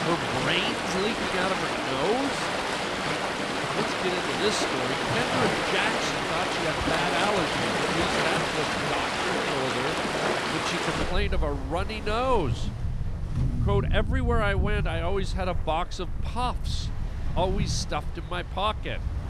her brain's leaking out of her nose. Let's get into this story. Kendra Jackson thought she had bad allergies. At least that's what doctors told her when she complained of a runny nose quote everywhere i went i always had a box of puffs always stuffed in my pocket